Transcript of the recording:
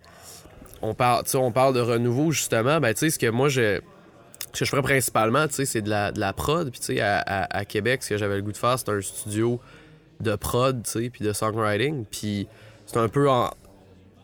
on, par, t'sais, on parle de renouveau, justement, ben, tu sais, ce que moi, je, ce que je prends principalement, tu c'est de la, de la prod. Puis, tu à, à, à Québec, ce que j'avais le goût de faire, c'est un studio de prod, tu sais, puis de songwriting. Puis, c'est un peu en, en,